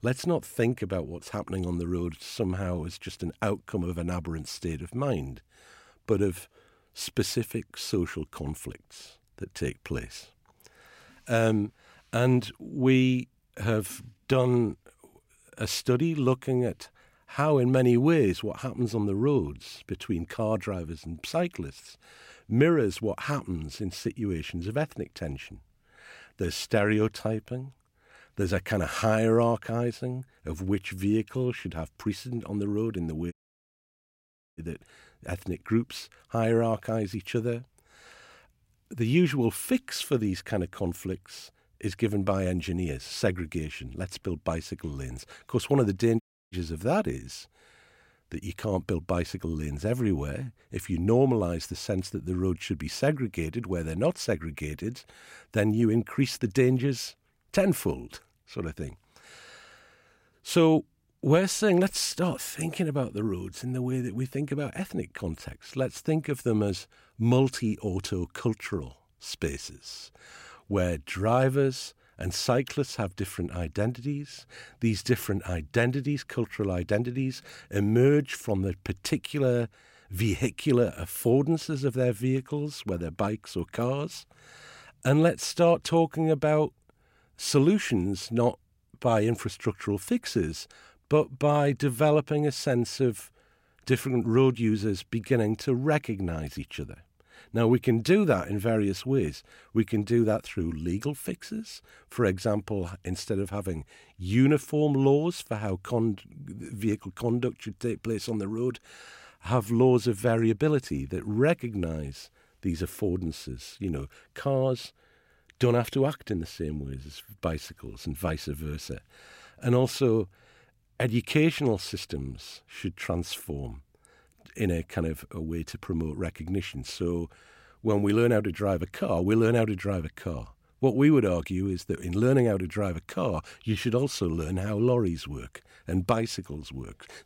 Let's not think about what's happening on the road somehow as just an outcome of an aberrant state of mind, but of specific social conflicts that take place. Um, and we have done... A study looking at how in many ways what happens on the roads between car drivers and cyclists mirrors what happens in situations of ethnic tension. There's stereotyping. There's a kind of hierarchizing of which vehicle should have precedent on the road in the way that ethnic groups hierarchize each other. The usual fix for these kind of conflicts is given by engineers. segregation, let's build bicycle lanes. of course, one of the dangers of that is that you can't build bicycle lanes everywhere. Mm. if you normalize the sense that the roads should be segregated where they're not segregated, then you increase the dangers tenfold, sort of thing. so, we're saying, let's start thinking about the roads in the way that we think about ethnic contexts. let's think of them as multi-autocultural spaces, where drivers, and cyclists have different identities. These different identities, cultural identities, emerge from the particular vehicular affordances of their vehicles, whether bikes or cars. And let's start talking about solutions, not by infrastructural fixes, but by developing a sense of different road users beginning to recognize each other. Now, we can do that in various ways. We can do that through legal fixes. For example, instead of having uniform laws for how con- vehicle conduct should take place on the road, have laws of variability that recognize these affordances. You know, cars don't have to act in the same ways as bicycles and vice versa. And also, educational systems should transform in a kind of a way to promote recognition. so when we learn how to drive a car, we learn how to drive a car. what we would argue is that in learning how to drive a car, you should also learn how lorries work and bicycles work,